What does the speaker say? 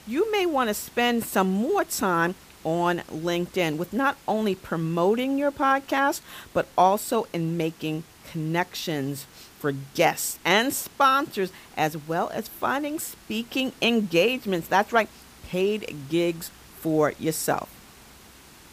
you may want to spend some more time on LinkedIn with not only promoting your podcast, but also in making connections for guests and sponsors as well as finding speaking engagements. That's right, paid gigs for yourself.